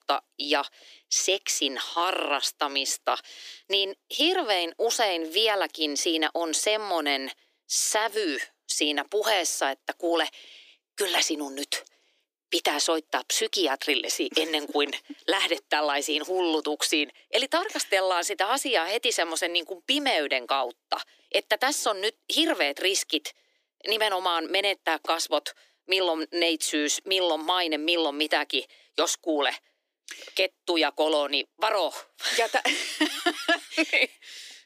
ja seksin harrastamista, niin hirvein usein vieläkin siinä on semmoinen sävy siinä puheessa, että kuule, kyllä sinun nyt pitää soittaa psykiatrillesi ennen kuin lähdet tällaisiin hullutuksiin. Eli tarkastellaan sitä asiaa heti semmoisen niin kuin pimeyden kautta, että tässä on nyt hirveät riskit, nimenomaan menettää kasvot, milloin neitsyys, milloin maine, milloin mitäkin, jos kuule. Kettu ja koloni varo. Ja tä...